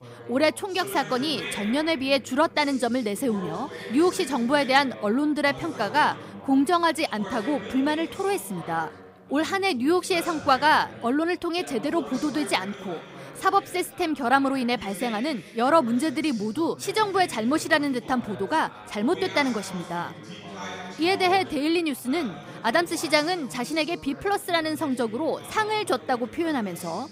올해 총격 사건이 전년에 비해 줄었다는 점을 내세우며 뉴욕시 정부에 대한 언론들의 평가가 공정하지 않다고 불만을 토로했습니다. 올 한해 뉴욕시의 성과가 언론을 통해 제대로 보도되지 않고 사법 시스템 결함으로 인해 발생하는 여러 문제들이 모두 시 정부의 잘못이라는 듯한 보도가 잘못됐다는 것입니다. 이에 대해 데일리뉴스는 아담스 시장은 자신에게 b라는 성적으로 상을 줬다고 표현하면서